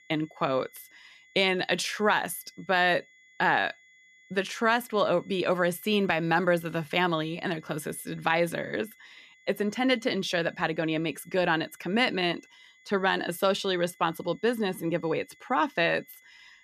in quotes in a trust, but uh, the trust will be overseen by members of the family and their closest advisors. It's intended to ensure that Patagonia makes good on its commitment to run a socially responsible business and give away its profits.